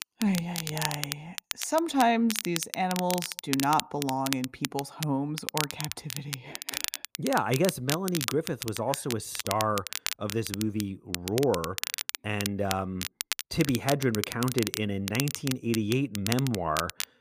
ay, ay, ay. Sometimes these animals do not belong in people's homes or captivity. yeah, I guess Melanie Griffith was also a star of this movie Roar. And um, Tibby Hedren recounted in a 1988 memoir